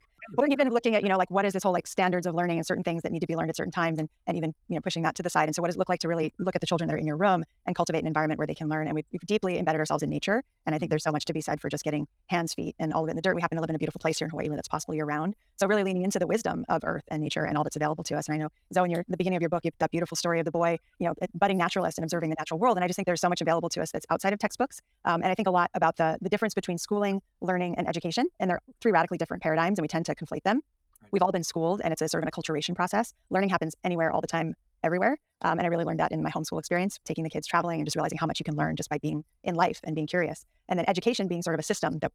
Or even looking at you know like what is this whole like standards of learning and certain things that need to be learned at certain times and and even you know pushing that to the side and so what does it look like to really look at the children that are in your room and cultivate an environment where they can learn and we've, we've deeply embedded ourselves in nature and I think mm-hmm. there's so much to be said for just getting hands, feet, and all of it in the dirt. We happen to live in a beautiful place here in Hawaii that's possible year-round. So really leaning into the wisdom of earth and nature and all that's available to us. And I know Zoe, in your the beginning of your book, you've that beautiful story of the boy, you know, a budding naturalist and observing the natural world. And I just think there's so much available to us that's outside of textbooks. Um, and I think a lot about the the difference between schooling, learning, and education. And they're three radically different paradigms and we tend to conflate them. Right. We've all been schooled and it's a sort of an acculturation process. Learning happens anywhere, all the time, everywhere, um, and I really learned that in my homeschool experience, taking the kids traveling, and just realizing how much you can learn just by being in life and being curious, and then education being sort of a system that